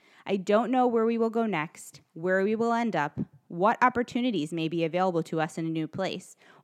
I don't know where we will go next, where we will end up, what opportunities may be available to us in a new place,